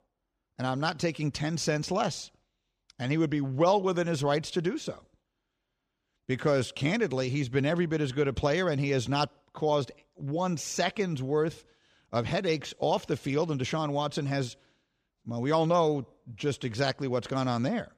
And I'm not taking ten cents less and he would be well within his rights to do so. because candidly, he's been every bit as good a player and he has not caused one second's worth of headaches off the field and deshaun watson has. well, we all know just exactly what's gone on there.